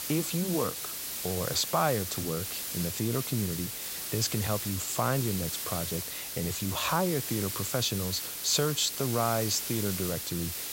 If you work or aspire to work in the theater community. This can help you find your next project. And if you hire theater professionals, search the Rise Theater directory